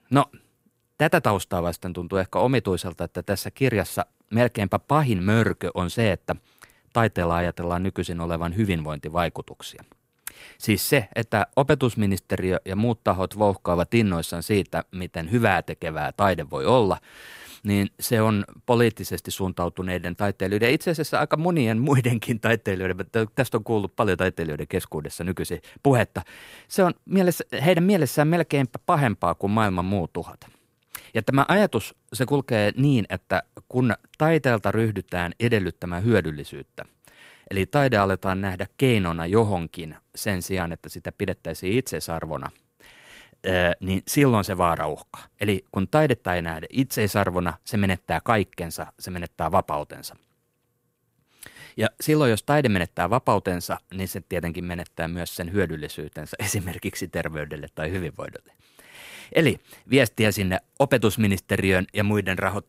No, tätä taustaa vasten tuntuu ehkä omituiselta, että tässä kirjassa melkeinpä pahin mörkö on se, että taiteella ajatellaan nykyisin olevan hyvinvointivaikutuksia. Siis se, että opetusministeriö ja muut tahot vouhkaavat innoissaan siitä, miten hyvää tekevää taide voi olla, niin se on poliittisesti suuntautuneiden taiteilijoiden, itse asiassa aika monien muidenkin taiteilijoiden, mutta tästä on kuullut paljon taiteilijoiden keskuudessa nykyisin puhetta, se on mielessä, heidän mielessään melkeinpä pahempaa kuin maailman muut tuhat. Ja tämä ajatus, se kulkee niin, että kun taiteelta ryhdytään edellyttämään hyödyllisyyttä, eli taide aletaan nähdä keinona johonkin sen sijaan, että sitä pidettäisiin itsesarvona, niin silloin se vaara uhkaa. Eli kun taidetta ei nähdä itseisarvona, se menettää kaikkensa, se menettää vapautensa. Ja silloin, jos taide menettää vapautensa, niin se tietenkin menettää myös sen hyödyllisyytensä esimerkiksi terveydelle tai hyvinvoidolle. Eli viestiä sinne opetusministeriön ja muiden